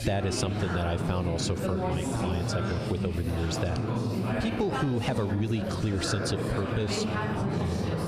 that is something that I found also for my clients I've worked with over the years that people who have a really clear sense of purpose, um,